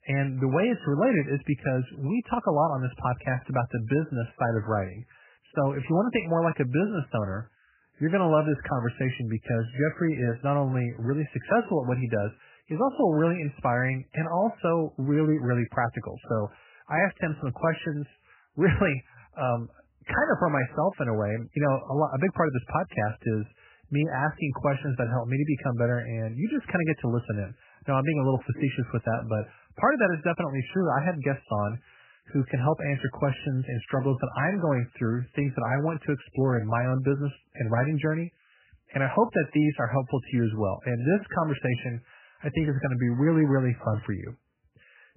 And the way it's related is because we talk a lot on this podcast about the business side of writing. So, if you want to think more like a business owner, you're going to love this conversation because Jeffrey is not only really successful at what he does, he's also really inspiring and also really, really practical. So, I asked him some questions, really. Um, kind of for myself in a way. You know, a lot a big part of this podcast is me asking questions that help me to become better and you just kind of get to listen in. Now, I'm being a little facetious with that, but part of that is definitely true. I have guests on who can help answer questions and struggles that I'm going through, things that I want to explore in my own business and writing journey, and I hope that these are helpful to you as well. And this conversation I think is going to be really really fun for you.